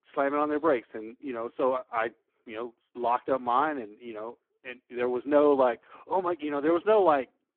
slamming on their brakes and you know so I you know locked up mine and you know and there was no like oh my you know there was no like